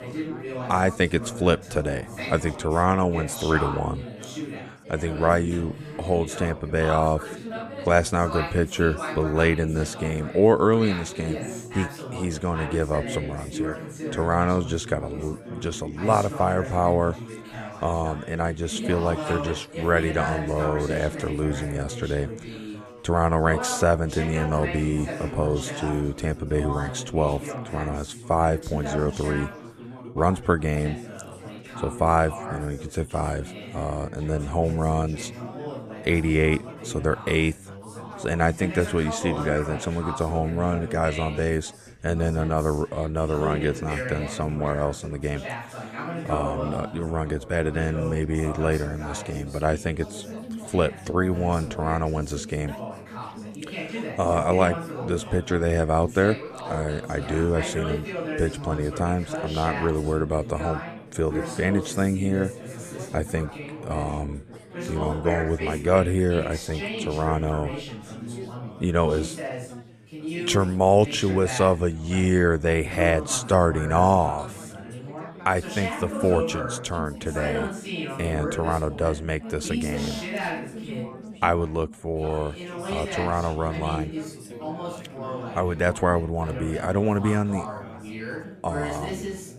I think it's flipped today. I think Toronto wins three to one. I think Ryu holds Tampa Bay off glass now good pitcher but late in this game or early in this game he he's going to give up some runs here Toronto's just got a just a lot of firepower um, and I just feel like they're just ready to unload after losing yesterday Toronto ranks 7th in the MLB opposed to Tampa Bay who ranks 12th Toronto has 5.03 runs per game so 5 you know you could say 5 uh, and then home runs eighty eight, so they're eighth. So, and I think that's what you see today. I think someone gets a home run, a guy's on base, and then another another run gets knocked in somewhere else in the game. Um run gets batted in maybe later in this game. But I think it's flip. Three one Toronto wins this game. Uh I like this pitcher they have out there. i I do. I've seen him pitch plenty of times. I'm not really worried about the home field advantage thing here. I think um you know, I'm going with my gut here. I think Toronto, you know, is tumultuous of a year they had starting off. I think the fortunes turn today and Toronto does make this a game. I would look for a uh, Toronto run line. I would that's where I would want to be. I don't want to be on the um